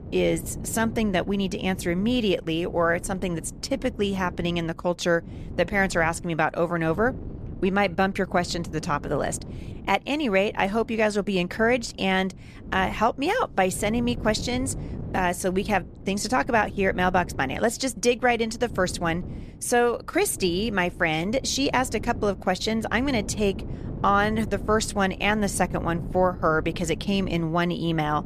is something that we need to answer immediately, or it's something that's typically happening in the culture that parents are asking me about over and over. We might bump your question to the top of the list. At any rate, I hope you guys will be encouraged and uh, help me out by sending me questions uh, so we have things to talk about here at Mailbox Monday. Let's just dig right into the first one. So, Christy, my friend, she asked a couple of questions. I'm going to take on the first one and the second one for her because it came in one email.